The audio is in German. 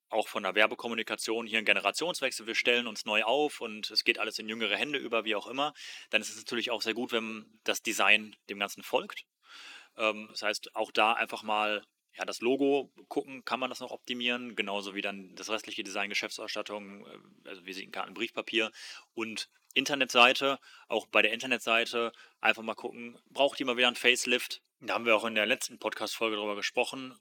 auch von der Werbekommunikation hier ein Generationswechsel, wir stellen uns neu auf und es geht alles in jüngere Hände über, wie auch immer. Dann ist es natürlich auch sehr gut, wenn man das Design dem Ganzen folgt. Das heißt, auch da einfach mal ja, das Logo gucken, kann man das noch optimieren, genauso wie dann das restliche Design, Geschäftsausstattung, also Visitenkarten, Briefpapier und Internetseite. Auch bei der Internetseite einfach mal gucken, braucht die mal wieder ein Facelift? Da haben wir auch in der letzten Podcast-Folge darüber gesprochen,